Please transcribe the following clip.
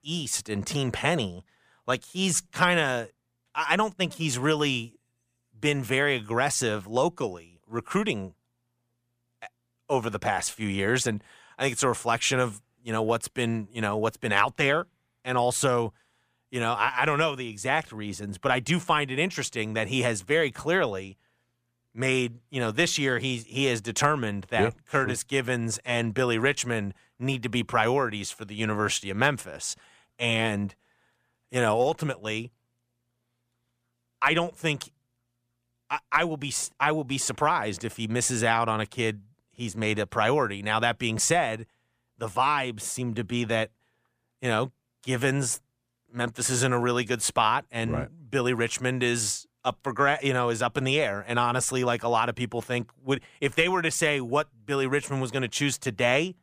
east and team penny like he's kind of i don't think he's really been very aggressive locally recruiting over the past few years and i think it's a reflection of you know what's been you know what's been out there and also you know, I, I don't know the exact reasons, but I do find it interesting that he has very clearly made. You know, this year he he has determined that yeah, Curtis true. Givens and Billy Richmond need to be priorities for the University of Memphis, and you know, ultimately, I don't think I, I will be I will be surprised if he misses out on a kid he's made a priority. Now that being said, the vibes seem to be that you know Givens. Memphis is in a really good spot, and right. Billy Richmond is up for gra- you know is up in the air. And honestly, like a lot of people think, would if they were to say what Billy Richmond was going to choose today